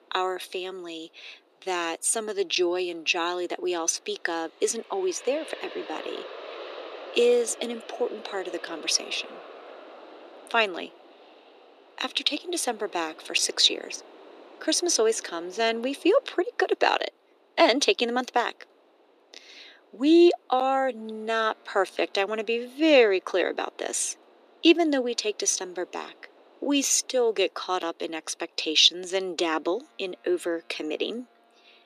our family that some of the joy and jolly that we all speak of isn't always there for everybody is an important part of the conversation. Finally, after taking December back for six years, Christmas always comes and we feel pretty good about it and taking the month back. We are not perfect. I want to be very clear about this. Even though we take December back, we still get caught up in expectations and dabble in over committing.